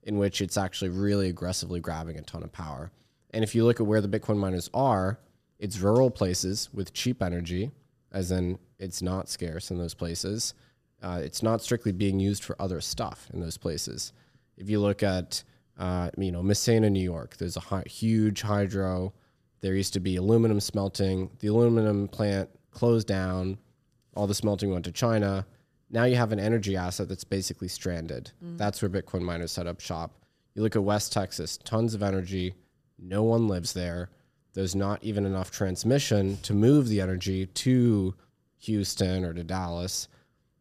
in which it's actually really aggressively grabbing a ton of power and if you look at where the bitcoin miners are it's rural places with cheap energy as in it's not scarce in those places uh, it's not strictly being used for other stuff in those places if you look at uh, you know Missena, new york there's a hi- huge hydro there used to be aluminum smelting the aluminum plant closed down all the smelting went to china now you have an energy asset that's basically stranded. Mm-hmm. That's where Bitcoin miners set up shop. You look at West Texas, tons of energy. No one lives there. There's not even enough transmission to move the energy to Houston or to Dallas.